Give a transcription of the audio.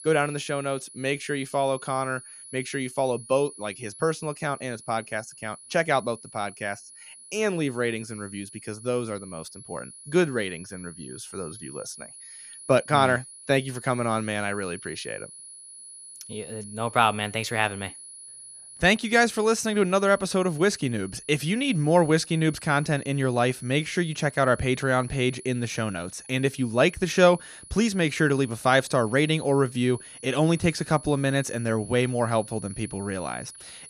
go down in the show notes make sure you follow connor make sure you follow both like his personal account and his podcast account check out both the podcasts and leave ratings and reviews because those are the most important good ratings and reviews for those of you listening but connor mm-hmm. thank you for coming on man i really appreciate it yeah, no problem man thanks for having me Thank you guys for listening to another episode of Whiskey Noobs. If you need more Whiskey Noobs content in your life, make sure you check out our Patreon page in the show notes. And if you like the show, please make sure to leave a five-star rating or review. It only takes a couple of minutes, and they're way more helpful than people realize.